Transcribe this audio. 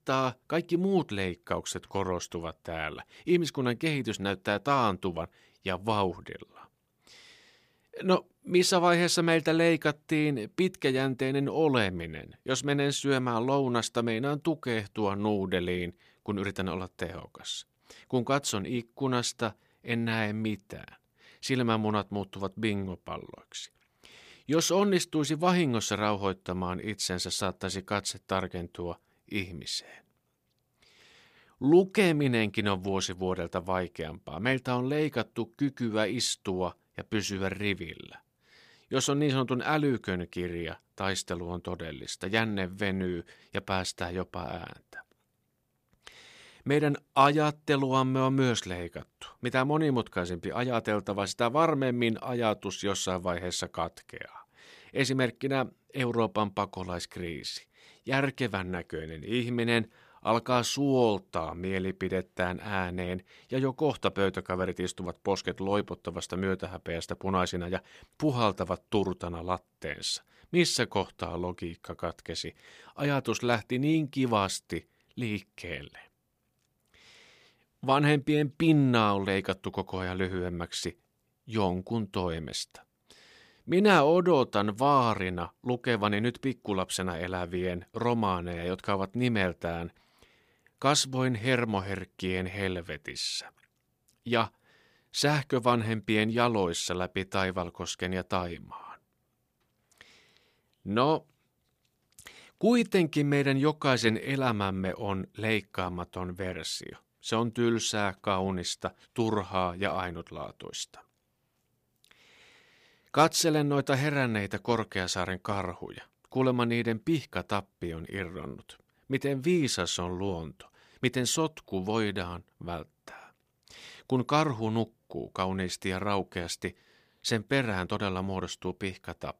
kaikki muut leikkaukset korostuvat täällä. Ihmiskunnan kehitys näyttää taantuvan ja vauhdilla. No, missä vaiheessa meiltä leikattiin pitkäjänteinen oleminen? Jos menen syömään lounasta, meinaan tukehtua nuudeliin, kun yritän olla tehokas. Kun katson ikkunasta, en näe mitään. Silmämunat muuttuvat bingopalloiksi. Jos onnistuisi vahingossa rauhoittamaan itsensä, saattaisi katse tarkentua ihmiseen. Lukeminenkin on vuosi vuodelta vaikeampaa. Meiltä on leikattu kykyä istua ja pysyä rivillä. Jos on niin sanotun älykön kirja, taistelu on todellista, jänne venyy ja päästää jopa ääntä. Meidän ajatteluamme on myös leikattu. Mitä monimutkaisempi ajateltava, sitä varmemmin ajatus jossain vaiheessa katkeaa. Esimerkkinä Euroopan pakolaiskriisi. Järkevän näköinen ihminen alkaa suoltaa mielipidettään ääneen ja jo kohta pöytäkaverit istuvat posket loipottavasta myötähäpeästä punaisina ja puhaltavat turtana latteensa. Missä kohtaa logiikka katkesi? Ajatus lähti niin kivasti liikkeelle. Vanhempien pinnaa on leikattu koko ajan lyhyemmäksi jonkun toimesta. Minä odotan vaarina lukevani nyt pikkulapsena elävien romaaneja, jotka ovat nimeltään Kasvoin hermoherkkien helvetissä ja Sähkövanhempien jaloissa läpi taivalkosken ja taimaan. No, kuitenkin meidän jokaisen elämämme on leikkaamaton versio. Se on tylsää, kaunista, turhaa ja ainutlaatuista. Katselen noita heränneitä korkeasaaren karhuja. Kuulemma niiden pihkatappi on irronnut. Miten viisas on luonto. Miten sotku voidaan välttää. Kun karhu nukkuu kauniisti ja raukeasti, sen perään todella muodostuu